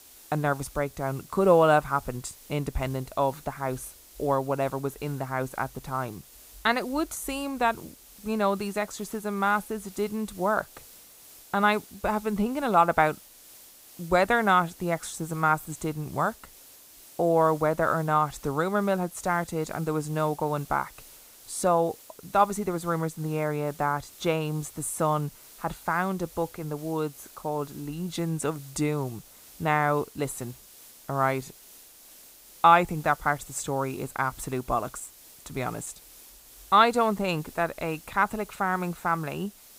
a nervous breakdown could all have happened independent of the house or whatever was in the house at the time. And it would seem that, you know, these exorcism masses didn't work. And I have been thinking a lot about whether or not the exorcism masses didn't work or whether or not the rumour mill had started and there was no going back. So, obviously there was rumours in the area that James, the son, had found a book in the woods called Legions of Doom. Now, listen, alright, I think that part of the story is absolute bollocks, to be honest. I don't think that a Catholic farming family